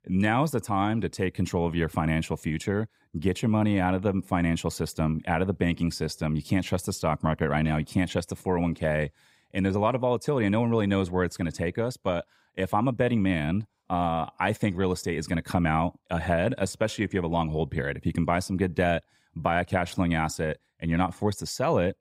now is the time to take control of your financial future. Get your money out of the financial system, out of the banking system. You can't trust the stock market right now. You can't trust the 401k. And there's a lot of volatility, and no one really knows where it's going to take us. But if I'm a betting man, uh, I think real estate is going to come out ahead, especially if you have a long hold period. If you can buy some good debt. Buy a cash flowing asset and you're not forced to sell it